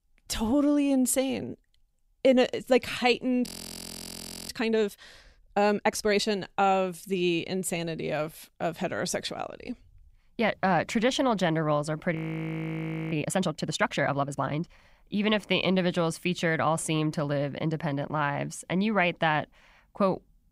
totally insane. in It's like heightened kind of um, exploration of the insanity of, of heterosexuality. Yeah, uh, traditional gender roles are pretty essential to the structure of *Love Is Blind*. Even if the individuals featured all seem to live independent lives, and you write that quote,